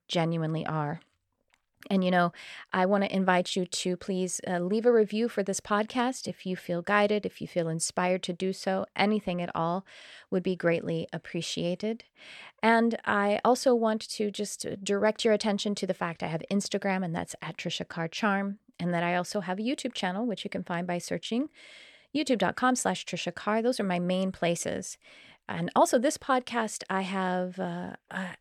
genuinely are. And you know, I want to invite you to please uh, leave a review for this podcast if you feel guided, if you feel inspired to do so, anything at all would be greatly appreciated. And I also want to just direct your attention to the fact I have Instagram, and that's at Trisha Car Charm, and that I also have a YouTube channel, which you can find by searching. YouTube.com slash Trisha Carr. Those are my main places. And also this podcast, I have,